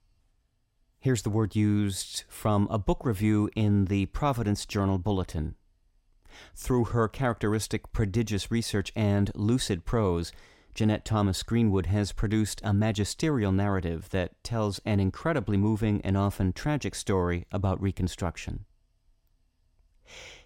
Here's the word used from a book review in the Providence Journal Bulletin. Through her characteristic prodigious research and lucid prose, Jeanette Thomas Greenwood has produced a magisterial narrative that tells an incredibly moving and often tragic story about Reconstruction.